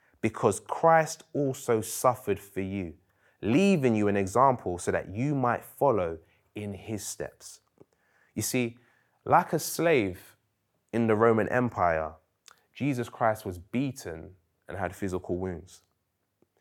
because Christ also suffered for you, leaving you an example so that you might follow in his steps. You see, like a slave in the Roman Empire, Jesus Christ was beaten and had physical wounds.